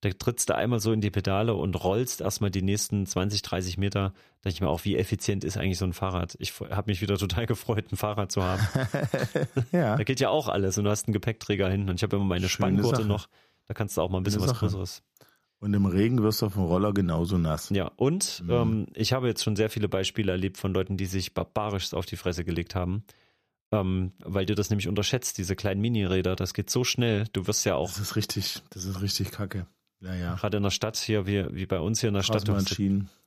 da trittst du einmal so in die Pedale und rollst erstmal die nächsten 20, 30 Meter, da ich mir auch, wie effizient ist eigentlich so ein Fahrrad? Ich habe mich wieder total gefreut, ein Fahrrad zu haben. ja. Da geht ja auch alles und du hast einen Gepäckträger hin. Und ich habe immer ja meine Spanngurte noch. Da kannst du auch mal ein bisschen ist was Sache. Größeres. Und im Regen wirst du auf dem Roller genauso nass. Ja, und mhm. ähm, ich habe jetzt schon sehr viele Beispiele erlebt von Leuten, die sich barbarisch auf die Fresse gelegt haben, ähm, weil du das nämlich unterschätzt, diese kleinen Miniräder, das geht so schnell, du wirst ja auch. Das ist richtig, das ist richtig kacke. Ja, ja. Gerade in der Stadt hier, wie, wie bei uns hier in der Straßenbahn- Stadt.